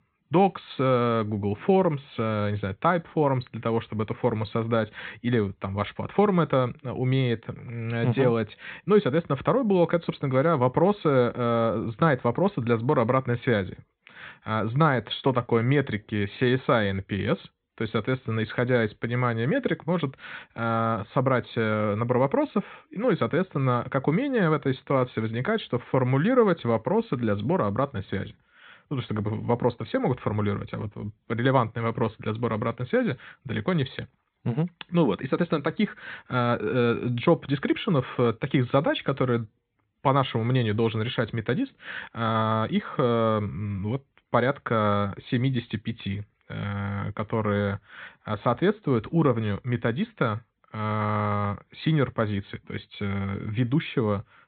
Docs, Google Forms, не знаю, Type Forms для того, чтобы эту форму создать, или там ваша платформа это умеет угу. делать. Ну и, соответственно, второй блок это, собственно говоря, вопросы, знает вопросы для сбора обратной связи знает, что такое метрики CSI и NPS. То есть, соответственно, исходя из понимания метрик, может э, собрать набор вопросов. Ну и, соответственно, как умение в этой ситуации возникает, что формулировать вопросы для сбора обратной связи. Ну, потому что как бы, вопросы то все могут формулировать, а вот релевантные вопросы для сбора обратной связи далеко не все. Угу. Ну вот, и, соответственно, таких э, э, job descriptions, таких задач, которые по нашему мнению, должен решать методист, их вот порядка 75, которые соответствуют уровню методиста senior позиции, то есть ведущего